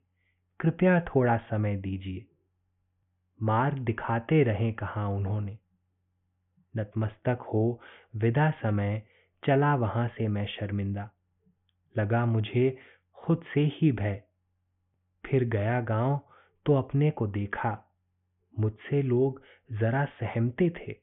कृपया थोड़ा समय दीजिए मार्ग दिखाते रहे कहाँ उन्होंने नतमस्तक हो विदा समय चला वहां से मैं शर्मिंदा लगा मुझे खुद से ही भय फिर गया गांव तो अपने को देखा मुझसे लोग जरा सहमते थे